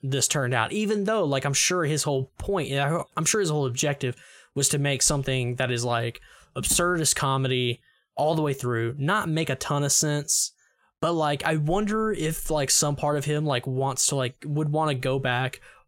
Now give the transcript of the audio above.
this turned out even though like i'm sure his whole point i'm sure his whole objective was to make something that is like absurdist comedy all the way through. Not make a ton of sense, but like I wonder if like some part of him like wants to like would want to go back